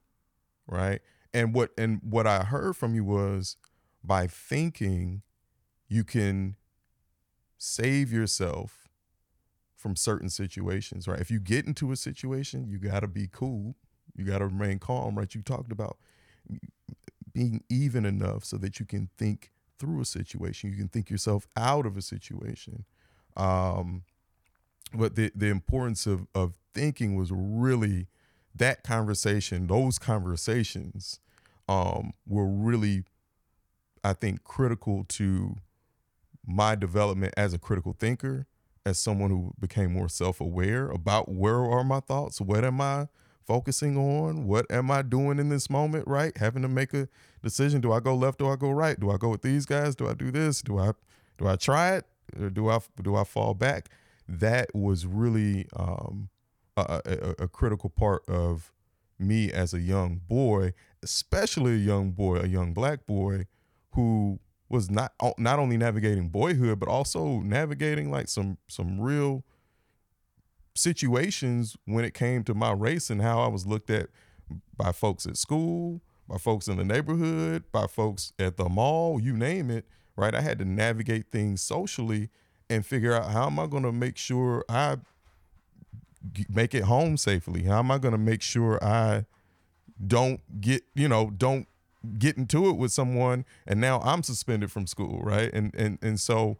right and what and what I heard from you was by thinking you can save yourself from certain situations right if you get into a situation you got to be cool you got to remain calm right you talked about being even enough so that you can think through a situation, you can think yourself out of a situation. Um, but the, the importance of, of thinking was really that conversation, those conversations um, were really, I think, critical to my development as a critical thinker, as someone who became more self aware about where are my thoughts, what am I focusing on what am I doing in this moment right having to make a decision do I go left do I go right do I go with these guys do I do this do I do I try it or do I do I fall back that was really um, a, a, a critical part of me as a young boy especially a young boy a young black boy who was not not only navigating boyhood but also navigating like some some real, situations when it came to my race and how i was looked at by folks at school by folks in the neighborhood by folks at the mall you name it right i had to navigate things socially and figure out how am i going to make sure i make it home safely how am i going to make sure i don't get you know don't get into it with someone and now i'm suspended from school right and and, and so